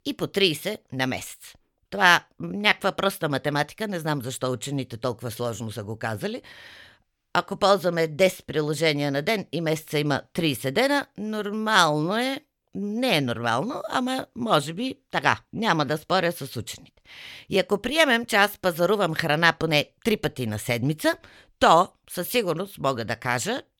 и по 30 на месец. Това е някаква проста математика, не знам защо учените толкова сложно са го казали. Ако ползваме 10 приложения на ден и месеца има 30 дена, нормално е. Не е нормално, ама може би. Така, няма да споря с учените. И ако приемем, че аз пазарувам храна поне 3 пъти на седмица, то със сигурност мога да кажа,